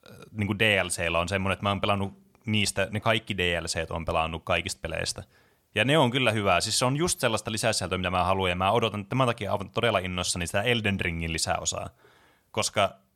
niin DLCillä on semmoinen, että mä oon pelannut niistä ne kaikki DLCt on pelannut kaikista peleistä. Ja ne on kyllä hyvää. Siis se on just sellaista lisäsääntöä, mitä mä haluan. Ja mä odotan, että tämän takia todella innossa sitä Elden Ringin lisäosaa. Koska